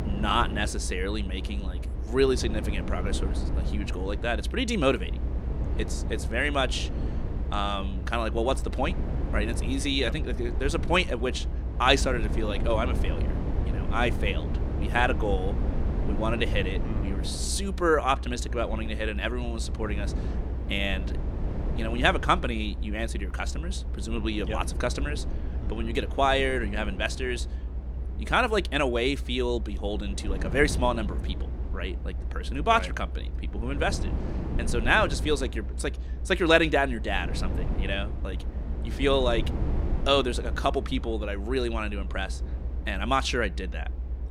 not necessarily making like really significant progress towards a huge goal like that it's pretty demotivating it's it's very much um, kind of like well what's the point right and it's easy yep. i think like, there's a point at which i started to feel like oh i'm a failure you know i failed we had a goal we wanted to hit it mm. we were super optimistic about wanting to hit it and everyone was supporting us and you know, when you have a company, you answer to your customers. Presumably you have yeah. lots of customers. Mm-hmm. But when you get acquired or you have investors, you kind of like in a way feel beholden to like a very small number of people, right? Like the person who bought right. your company, the people who invested. And so now it just feels like you're it's like it's like you're letting down your dad or something, you know? Like you feel like, oh, there's like a couple people that I really wanted to impress, and I'm not sure I did that.